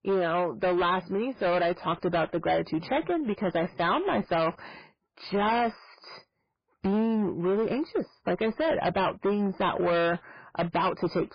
you know, the last mini-sode, I talked about the gratitude check-in because I found myself just being really anxious, like I said, about things that were about to take